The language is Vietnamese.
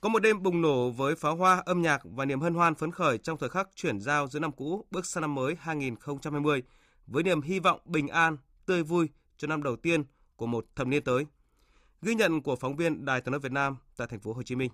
có một đêm bùng nổ với pháo hoa, âm nhạc và niềm hân hoan phấn khởi trong thời khắc chuyển giao giữa năm cũ bước sang năm mới 2020 với niềm hy vọng bình an, tươi vui cho năm đầu tiên của một thập niên tới. Ghi nhận của phóng viên Đài Truyền hình Việt Nam tại thành phố Hồ Chí